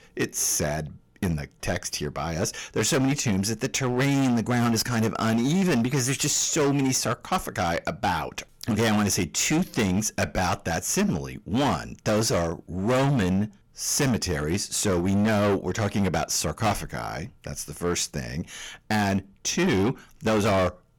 it's said in the text here by us there's so many tombs that the terrain the ground is kind of uneven because there's just so many sarcophagi about okay I want to say two things about that simile one those are Roman, cemeteries so we know we're talking about sarcophagi that's the first thing and two those are